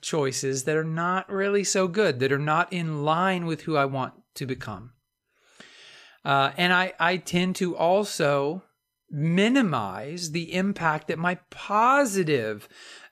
choices that are not really so good that are not in line with who I want to become. Uh, and I, I tend to also minimize the impact that my positive